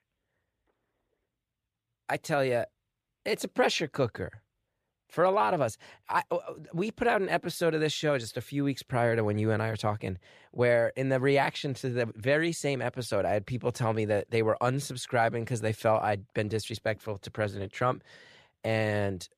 i tell you it's a pressure cooker for a lot of us I, we put out an episode of this show just a few weeks prior to when you and i are talking where in the reaction to the very same episode i had people tell me that they were unsubscribing because they felt i'd been disrespectful to president trump and